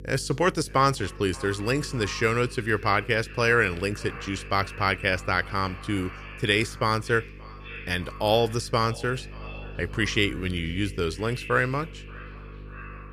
Um, support the sponsors, please. There's links in the show notes of your podcast player and links at juiceboxpodcast.com to today's sponsor and all of the sponsors. I appreciate when you use those links very much.